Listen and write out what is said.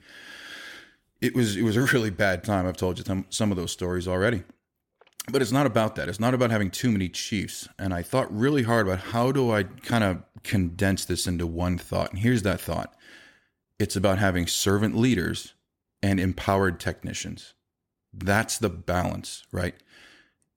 it was it was a really bad time. I've told you some of those stories already. but it's not about that. It's not about having too many chiefs and I thought really hard about how do I kind of condense this into one thought and here's that thought. It's about having servant leaders and empowered technicians. That's the balance, right?